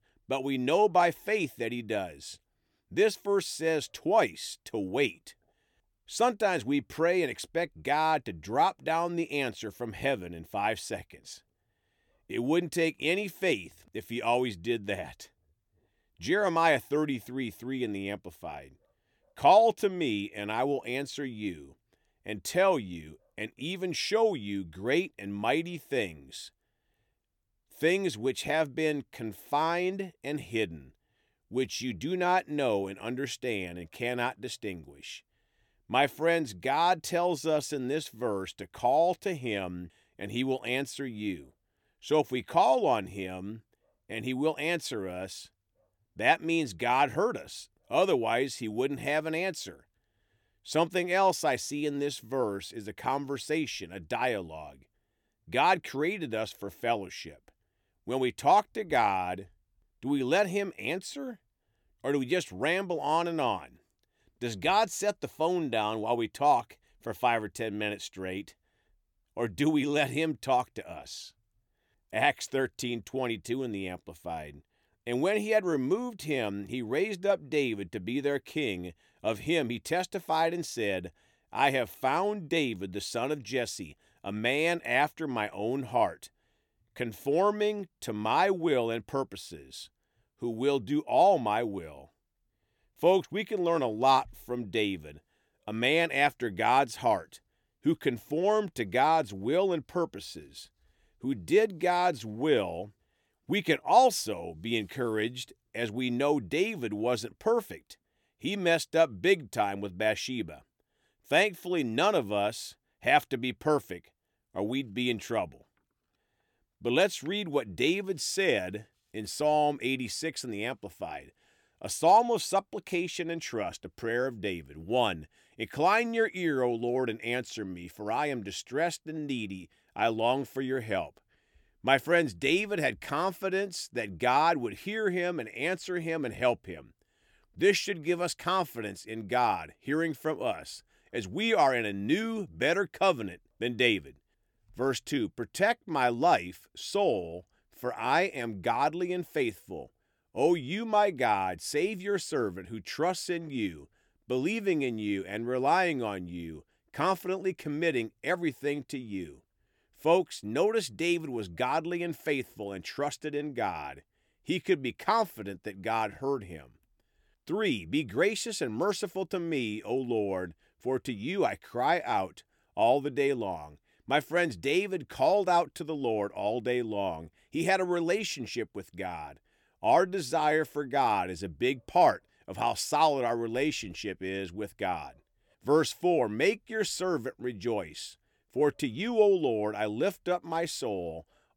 but we know by faith that he does this verse says twice to wait. Sometimes we pray and expect God to drop down the answer from heaven in five seconds. It wouldn't take any faith if He always did that. Jeremiah 33 3 in the Amplified Call to me, and I will answer you, and tell you, and even show you great and mighty things, things which have been confined and hidden. Which you do not know and understand and cannot distinguish. My friends, God tells us in this verse to call to Him and He will answer you. So if we call on Him and He will answer us, that means God heard us. Otherwise, He wouldn't have an answer. Something else I see in this verse is a conversation, a dialogue. God created us for fellowship. When we talk to God, do we let Him answer? or do we just ramble on and on does god set the phone down while we talk for five or ten minutes straight or do we let him talk to us. acts thirteen twenty two in the amplified and when he had removed him he raised up david to be their king of him he testified and said i have found david the son of jesse a man after my own heart conforming to my will and purposes. Who will do all my will? Folks, we can learn a lot from David, a man after God's heart, who conformed to God's will and purposes, who did God's will. We can also be encouraged as we know David wasn't perfect, he messed up big time with Bathsheba. Thankfully, none of us have to be perfect, or we'd be in trouble. But let's read what David said. In Psalm 86 in the Amplified, a psalm of supplication and trust, a prayer of David. One, Incline your ear, O Lord, and answer me, for I am distressed and needy. I long for your help. My friends, David had confidence that God would hear him and answer him and help him. This should give us confidence in God hearing from us, as we are in a new, better covenant than David. Verse two, Protect my life, soul, For I am godly and faithful. O you, my God, save your servant who trusts in you, believing in you and relying on you, confidently committing everything to you. Folks, notice David was godly and faithful and trusted in God. He could be confident that God heard him. 3. Be gracious and merciful to me, O Lord, for to you I cry out all the day long. My friends, David called out to the Lord all day long. He had a relationship with God. Our desire for God is a big part of how solid our relationship is with God. Verse 4 Make your servant rejoice. For to you, O Lord, I lift up my soul,